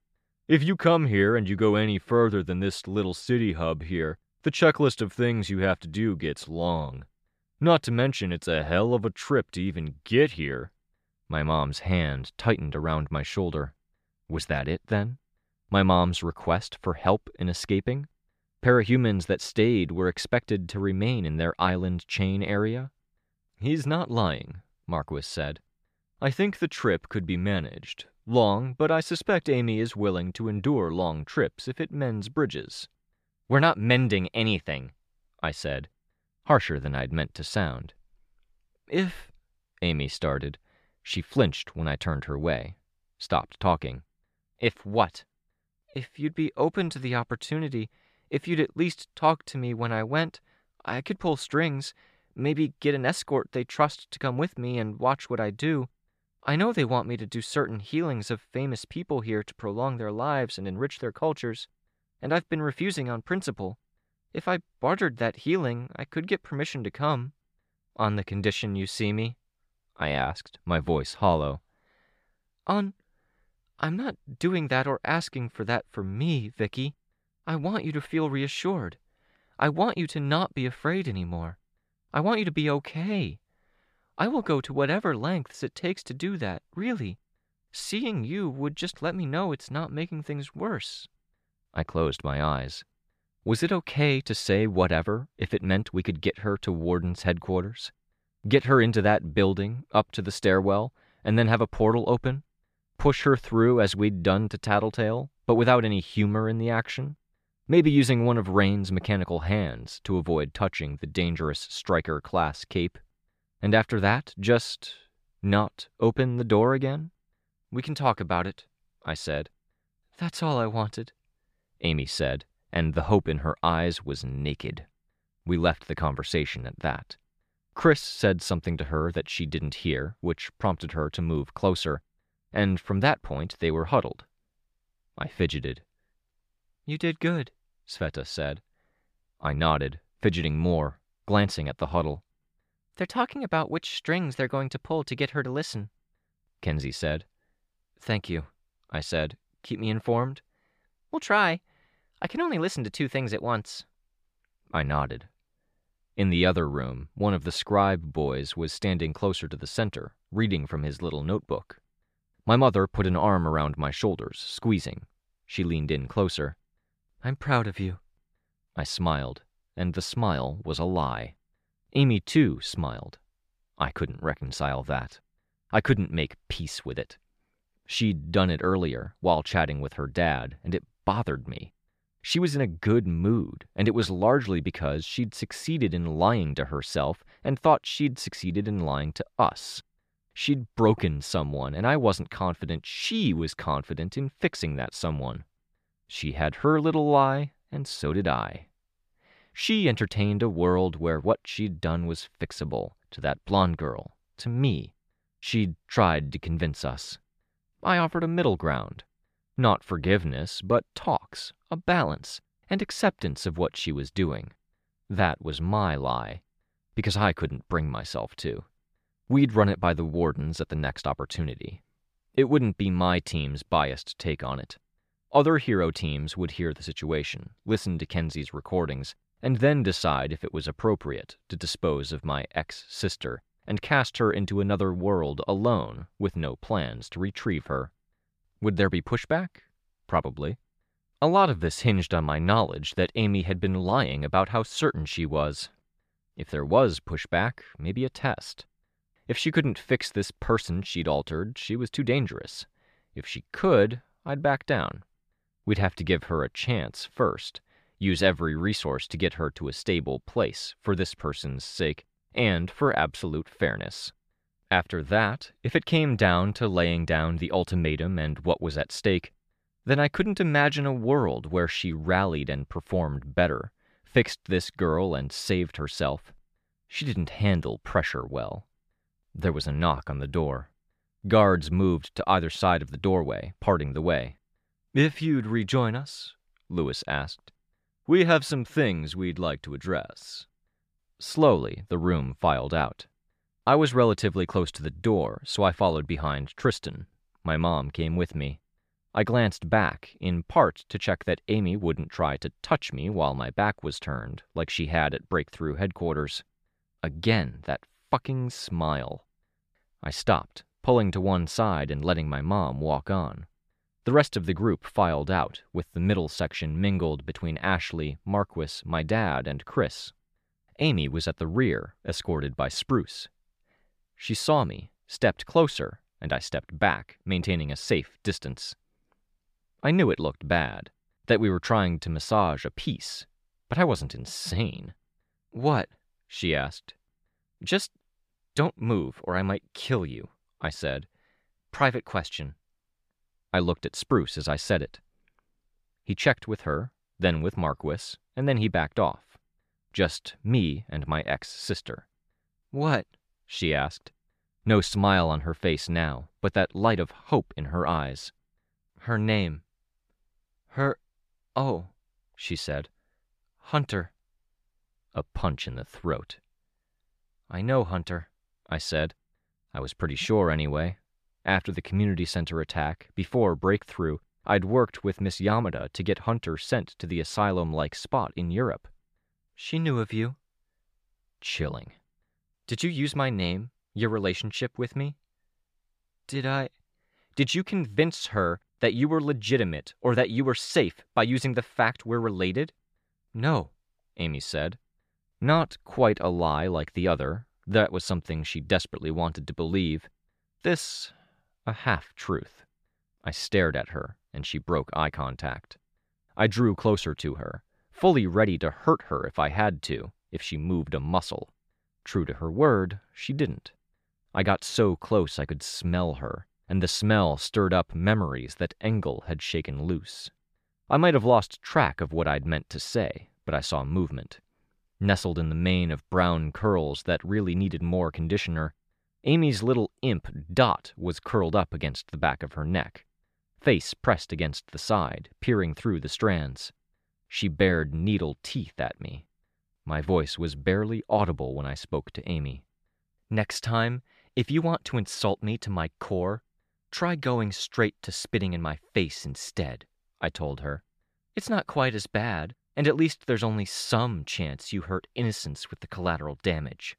If you come here and you go any further than this little city hub here, the checklist of things you have to do gets long. Not to mention it's a hell of a trip to even get here. My mom's hand tightened around my shoulder. Was that it, then? My mom's request for help in escaping? Parahumans that stayed were expected to remain in their island chain area? He's not lying. Marquis said. I think the trip could be managed. Long, but I suspect Amy is willing to endure long trips if it mends bridges. We're not mending anything, I said, harsher than I'd meant to sound. If, Amy started. She flinched when I turned her way, stopped talking. If what? If you'd be open to the opportunity, if you'd at least talk to me when I went, I could pull strings. Maybe get an escort they trust to come with me and watch what I do. I know they want me to do certain healings of famous people here to prolong their lives and enrich their cultures, and I've been refusing on principle. If I bartered that healing, I could get permission to come. On the condition you see me? I asked, my voice hollow. On. I'm not doing that or asking for that for me, Vicky. I want you to feel reassured. I want you to not be afraid any more i want you to be okay i will go to whatever lengths it takes to do that really seeing you would just let me know it's not making things worse. i closed my eyes was it okay to say whatever if it meant we could get her to warden's headquarters get her into that building up to the stairwell and then have a portal open push her through as we'd done to tattletale but without any humor in the action maybe using one of rain's mechanical hands to avoid touching the dangerous striker class cape and after that just not open the door again we can talk about it i said that's all i wanted amy said and the hope in her eyes was naked we left the conversation at that chris said something to her that she didn't hear which prompted her to move closer and from that point they were huddled i fidgeted you did good Sveta said. I nodded, fidgeting more, glancing at the huddle. They're talking about which strings they're going to pull to get her to listen, Kenzie said. Thank you, I said. Keep me informed. We'll try. I can only listen to two things at once. I nodded. In the other room, one of the scribe boys was standing closer to the center, reading from his little notebook. My mother put an arm around my shoulders, squeezing. She leaned in closer. I'm proud of you." I smiled, and the smile was a lie. Amy, too, smiled; I couldn't reconcile that; I couldn't make peace with it. She'd done it earlier, while chatting with her dad, and it bothered me; she was in a good mood, and it was largely because she'd succeeded in lying to herself and thought she'd succeeded in lying to us; she'd broken someone, and I wasn't confident SHE was confident in fixing that someone she had her little lie and so did i she entertained a world where what she'd done was fixable to that blonde girl to me she'd tried to convince us i offered a middle ground not forgiveness but talks a balance and acceptance of what she was doing that was my lie because i couldn't bring myself to we'd run it by the wardens at the next opportunity it wouldn't be my team's biased take on it other hero teams would hear the situation, listen to Kenzie's recordings, and then decide if it was appropriate to dispose of my ex-sister and cast her into another world alone with no plans to retrieve her. Would there be pushback? Probably. A lot of this hinged on my knowledge that Amy had been lying about how certain she was. If there was pushback, maybe a test. If she couldn't fix this person she'd altered, she was too dangerous. If she could, I'd back down. We'd have to give her a chance first, use every resource to get her to a stable place, for this person's sake, and for absolute fairness. After that, if it came down to laying down the ultimatum and what was at stake, then I couldn't imagine a world where she rallied and performed better, fixed this girl and saved herself. She didn't handle pressure well." There was a knock on the door. Guards moved to either side of the doorway, parting the way. "If you'd rejoin us," Lewis asked. "We have some things we'd like to address." Slowly the room filed out. I was relatively close to the door so I followed behind Tristan. My mom came with me. I glanced back in part to check that Amy wouldn't try to touch me while my back was turned like she had at Breakthrough Headquarters. Again that fucking smile. I stopped, pulling to one side and letting my mom walk on the rest of the group filed out with the middle section mingled between ashley marquis my dad and chris amy was at the rear escorted by spruce. she saw me stepped closer and i stepped back maintaining a safe distance i knew it looked bad that we were trying to massage a piece but i wasn't insane what she asked just don't move or i might kill you i said private question. I looked at Spruce as I said it he checked with her then with marquis and then he backed off just me and my ex sister what she asked no smile on her face now but that light of hope in her eyes her name her oh she said hunter a punch in the throat i know hunter i said i was pretty sure anyway after the community center attack, before Breakthrough, I'd worked with Miss Yamada to get Hunter sent to the asylum like spot in Europe. She knew of you. Chilling. Did you use my name, your relationship with me? Did I. Did you convince her that you were legitimate or that you were safe by using the fact we're related? No, Amy said. Not quite a lie like the other. That was something she desperately wanted to believe. This. A half truth. I stared at her and she broke eye contact. I drew closer to her, fully ready to hurt her if I had to, if she moved a muscle. True to her word, she didn't. I got so close I could smell her, and the smell stirred up memories that Engel had shaken loose. I might have lost track of what I'd meant to say, but I saw movement. Nestled in the mane of brown curls that really needed more conditioner, Amy's little imp Dot was curled up against the back of her neck, face pressed against the side, peering through the strands. She bared needle teeth at me. My voice was barely audible when I spoke to Amy. "Next time, if you want to insult me to my core, try going straight to spitting in my face instead," I told her. "It's not quite as bad, and at least there's only SOME chance you hurt innocence with the collateral damage.